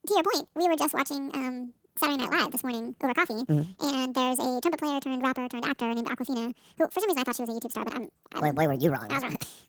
to your point we were just watching um saturday night live this morning over coffee mm-hmm. and there's a trumpet player turned rapper turned actor named aquafina who for some reason i thought she was a youtube star but i'm i boy, boy were you wrong i was wrong